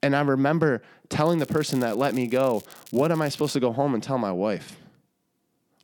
And I remember telling the person that let me go, What am I supposed to go home and tell my wife?